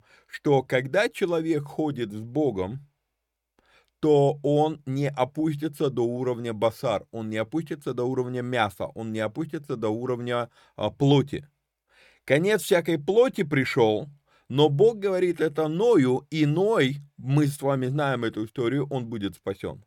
что когда человек ходит с Богом, то он не опустится до уровня Басар, он не опустится до уровня мяса, он не опустится до уровня плоти. Конец всякой плоти пришел. Но Бог говорит это Ною, и Ной, мы с вами знаем эту историю, он будет спасен.